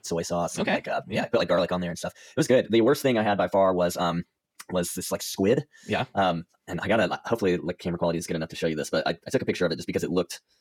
soy sauce. Okay, and, like, uh, yeah, yeah, put like garlic on there and stuff. It was good. The worst thing I had by far was um, was this like squid. Yeah, um and I gotta hopefully like camera quality is good enough to show you this, but I I took a picture of it just because it looked